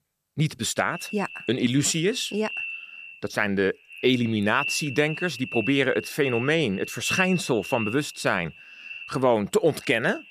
niet bestaat, ja. een illusie is. Ja. Dat zijn de eliminatiedenkers, die proberen het fenomeen, het verschijnsel van bewustzijn, gewoon te ontkennen,